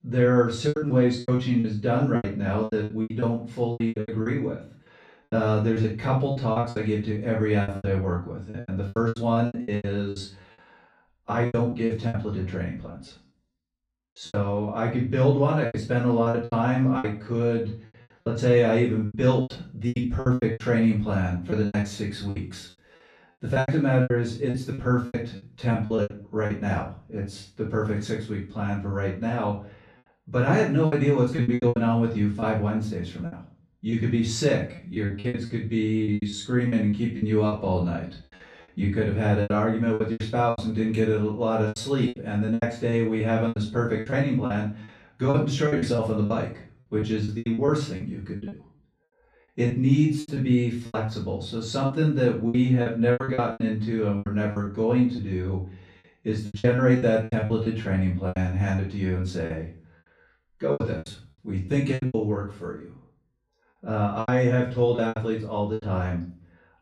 there are certain ways coaching is done right now that we don't fully agree with. Uh, there's a couple talks I give to every athlete I work with. And the first one is I don't give templated training plans. So I could build one, I could spend a lot of time. I could, let's say, I even built the perfect training plan for the next six weeks. The fact of the matter is, it's the perfect template right now. It's the perfect six week plan for right now. But I have no idea what's going to be going on with you five Wednesdays from now. You could be sick. Your kids could be screaming and keeping you up all night. You could have had an argument with your spouse and didn't get a lot of sleep. And the next day, we have on this perfect training plan, go out and destroy yourself on the bike, which is the worst thing you could do. It needs to be flexible. So, something that we have never gotten into and we're never going to do is to generate that templated training plan, hand it to you, and say, go with this. We think it will work for you. Uh, I have told athletes all the time,